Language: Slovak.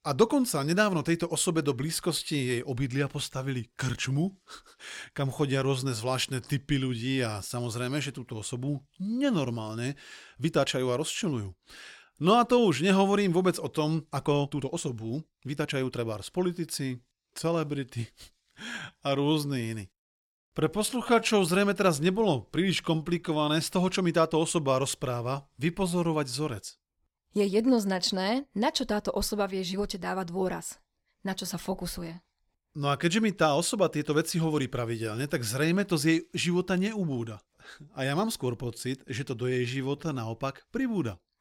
a dokonca nedávno tejto osobe do blízkosti jej obydlia postavili krčmu, kam chodia rôzne zvláštne typy ľudí a samozrejme, že túto osobu nenormálne vytáčajú a rozčilujú. No a to už nehovorím vôbec o tom, ako túto osobu vytáčajú trebárs politici, celebrity a rôzne iní. Pre poslucháčov zrejme teraz nebolo príliš komplikované z toho, čo mi táto osoba rozpráva, vypozorovať vzorec. Je jednoznačné, na čo táto osoba v jej živote dáva dôraz, na čo sa fokusuje. No a keďže mi tá osoba tieto veci hovorí pravidelne, tak zrejme to z jej života neubúda. A ja mám skôr pocit, že to do jej života naopak pribúda.